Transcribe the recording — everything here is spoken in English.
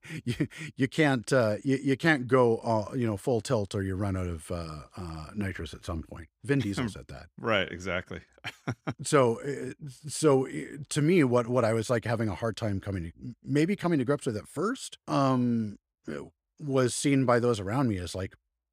like, you, you can't, uh, you, you can't go, uh, you know, full tilt or you run out of, uh, uh, nitrous at some point Vin Diesel said that, right? Exactly. so, so to me, what, what I was like having a hard time coming to maybe coming to grips with at first, um, was seen by those around me as like